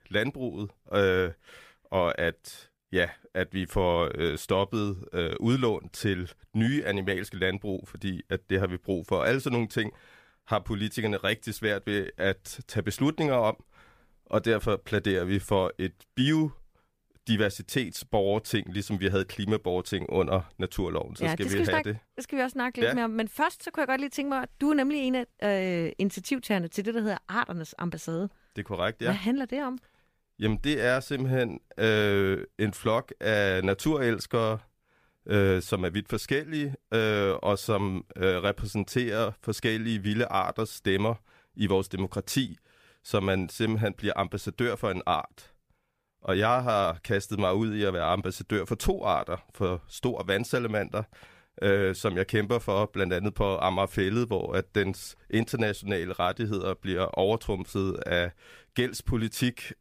landbruget. Uh, og at ja, at vi får uh, stoppet uh, udlån til nye animalske landbrug, fordi at det har vi brug for. Og alle sådan nogle ting har politikerne rigtig svært ved at tage beslutninger om, og derfor pladerer vi for et biodiversitetsborgerting, ligesom vi havde Klimaborgerting under Naturloven. Ja, så skal Det skal vi, vi, have snak- det. Det skal vi også snakke ja. lidt mere om, men først så kunne jeg godt lige tænke mig, at du er nemlig en af øh, initiativtagerne til det, der hedder Arternes Ambassade. Det er korrekt, ja. Hvad handler det om? Jamen, det er simpelthen øh, en flok af naturelskere. Øh, som er vidt forskellige, øh, og som øh, repræsenterer forskellige vilde arter stemmer i vores demokrati, så man simpelthen bliver ambassadør for en art. Og jeg har kastet mig ud i at være ambassadør for to arter, for stor vandsalimenter, øh, som jeg kæmper for, blandt andet på Amagerfældet, hvor at dens internationale rettigheder bliver overtrumset af gældspolitik,